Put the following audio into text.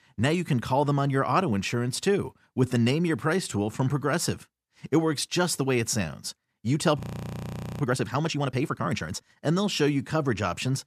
Now you can call them on your auto insurance too with the Name Your Price tool from Progressive. It works just the way it sounds. You tell Progressive how much you want to pay for car insurance, and they'll show you coverage options